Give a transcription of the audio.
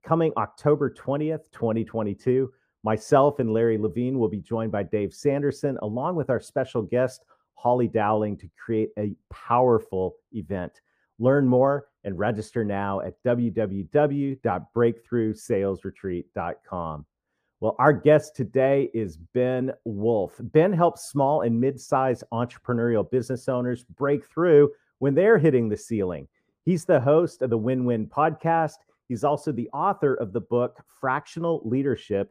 coming October 20th, 2022. Myself and Larry Levine will be joined by Dave Sanderson, along with our special guest, Holly Dowling, to create a powerful event. Learn more. And register now at www.breakthroughsalesretreat.com. Well, our guest today is Ben Wolf. Ben helps small and mid sized entrepreneurial business owners break through when they're hitting the ceiling. He's the host of the Win Win podcast. He's also the author of the book Fractional Leadership